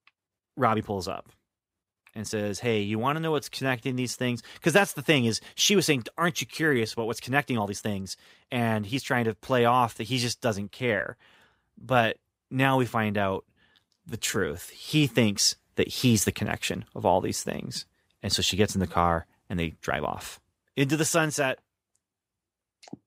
robbie pulls up and says hey you want to know what's connecting these things because that's the thing is she was saying aren't you curious about what's connecting all these things and he's trying to play off that he just doesn't care but now we find out the truth he thinks that he's the connection of all these things and so she gets in the car and they drive off into the sunset